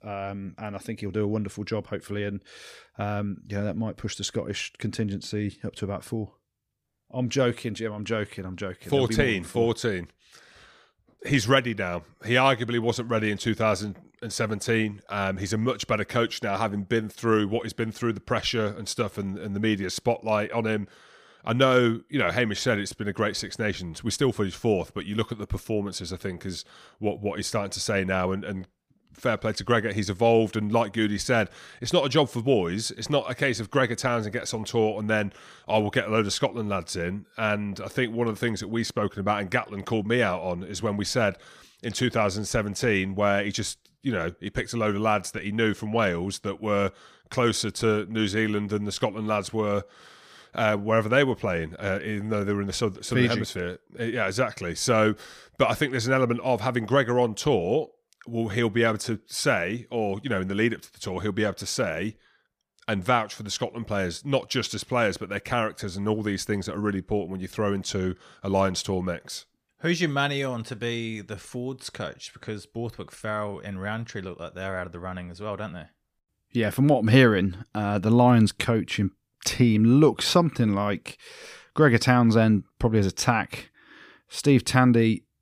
um, and I think he'll do a wonderful job hopefully and um, you know that might push the Scottish contingency up to about four I'm joking Jim I'm joking I'm joking 14 four. 14 he's ready now he arguably wasn't ready in 2017 um he's a much better coach now having been through what he's been through the pressure and stuff and, and the media spotlight on him i know you know hamish said it's been a great six nations we're still for his fourth but you look at the performances i think is what what he's starting to say now and, and Fair play to Gregor. He's evolved, and like Goody said, it's not a job for boys. It's not a case of Gregor Townsend gets on tour and then I will get a load of Scotland lads in. And I think one of the things that we've spoken about and Gatlin called me out on is when we said in 2017, where he just, you know, he picked a load of lads that he knew from Wales that were closer to New Zealand than the Scotland lads were uh, wherever they were playing, uh, even though they were in the sud- Southern Fiji. Hemisphere. Yeah, exactly. So, but I think there's an element of having Gregor on tour. Well, he'll be able to say, or you know, in the lead up to the tour, he'll be able to say and vouch for the Scotland players, not just as players, but their characters and all these things that are really important when you throw into a Lions tour mix. Who's your money on to be the Ford's coach? Because Bothwick, Farrell, and Roundtree look like they're out of the running as well, don't they? Yeah, from what I'm hearing, uh, the Lions coaching team looks something like Gregor Townsend, probably as attack, Steve Tandy